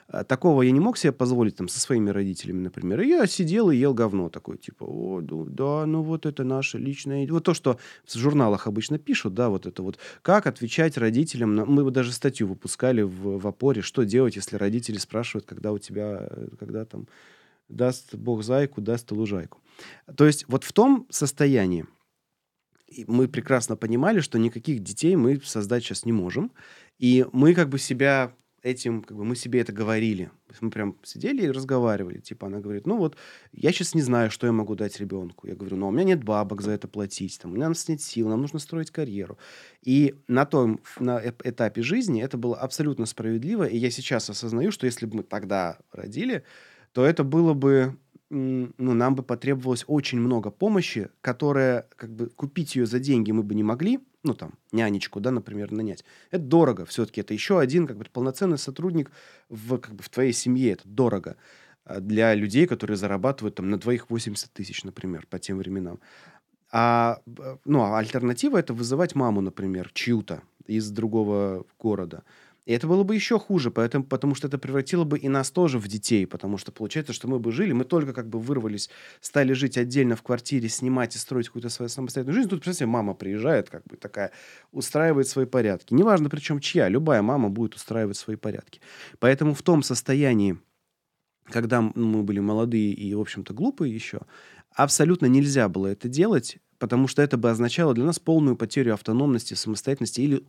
Такого я не мог себе позволить там, со своими родителями, например. И я сидел и ел говно такое, типа, О, да, ну вот это наше личное. Вот то, что в журналах обычно пишут, да, вот это вот, как отвечать родителям. Мы даже статью выпускали в, в опоре, что делать, если родители спрашивают когда у тебя когда там даст бог зайку даст и лужайку то есть вот в том состоянии мы прекрасно понимали что никаких детей мы создать сейчас не можем и мы как бы себя Этим как бы мы себе это говорили, мы прям сидели и разговаривали. Типа она говорит, ну вот я сейчас не знаю, что я могу дать ребенку. Я говорю, ну у меня нет бабок за это платить, там. У нас нет сил, нам нужно строить карьеру. И на том на этапе жизни это было абсолютно справедливо, и я сейчас осознаю, что если бы мы тогда родили, то это было бы, ну, нам бы потребовалось очень много помощи, которая как бы купить ее за деньги мы бы не могли ну там, нянечку, да, например, нанять. Это дорого все-таки, это еще один как бы полноценный сотрудник в, как бы, в твоей семье, это дорого для людей, которые зарабатывают там на двоих 80 тысяч, например, по тем временам. А, ну, а альтернатива это вызывать маму, например, чью-то из другого города, и это было бы еще хуже, поэтому, потому что это превратило бы и нас тоже в детей, потому что получается, что мы бы жили, мы только как бы вырвались, стали жить отдельно в квартире, снимать и строить какую-то свою самостоятельную жизнь. Но тут, представьте, мама приезжает, как бы такая, устраивает свои порядки. Неважно, причем чья, любая мама будет устраивать свои порядки. Поэтому в том состоянии, когда мы были молодые и, в общем-то, глупые еще, абсолютно нельзя было это делать, потому что это бы означало для нас полную потерю автономности, самостоятельности или